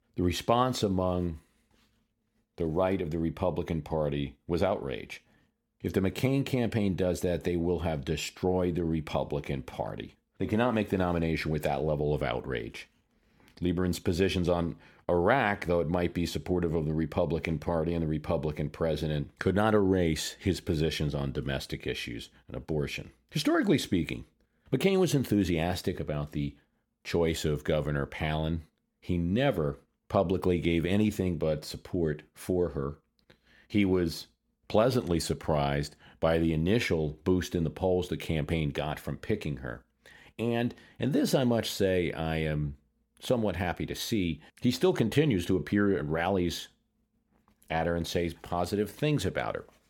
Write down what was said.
The response among the right of the Republican Party was outrage. If the McCain campaign does that, they will have destroyed the Republican Party. They cannot make the nomination with that level of outrage liberman's positions on iraq though it might be supportive of the republican party and the republican president could not erase his positions on domestic issues and abortion. historically speaking mccain was enthusiastic about the choice of governor palin he never publicly gave anything but support for her he was pleasantly surprised by the initial boost in the polls the campaign got from picking her and in this i must say i am. Somewhat happy to see, he still continues to appear at rallies, at her, and says positive things about her.